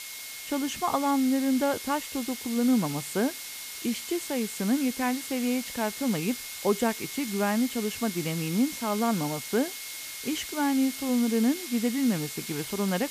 çalışma alanlarında taş tozu kullanılmaması, işçi sayısının yeterli seviyeye çıkartılmayıp ocak içi güvenli çalışma dinamiğinin sağlanmaması, İş güvenliği sorunlarının giderilmemesi gibi sorunlara